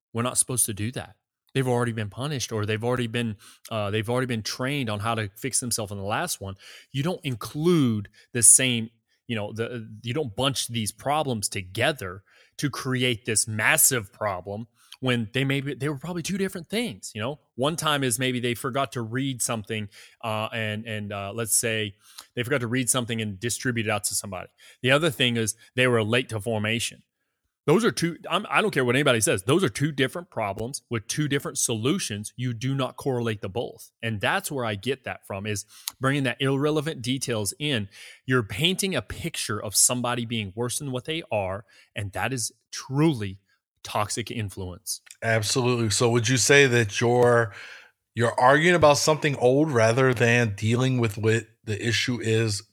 we're not supposed to do that they've already been punished or they've already been uh, they've already been trained on how to fix themselves in the last one you don't include the same you know the you don't bunch these problems together to create this massive problem when they maybe, they were probably two different things. You know, one time is maybe they forgot to read something uh, and, and, uh, let's say, they forgot to read something and distribute it out to somebody. The other thing is they were late to formation. Those are two, I'm, I don't care what anybody says, those are two different problems with two different solutions. You do not correlate the both. And that's where I get that from is bringing that irrelevant details in. You're painting a picture of somebody being worse than what they are. And that is truly toxic influence absolutely so would you say that you're you're arguing about something old rather than dealing with what the issue is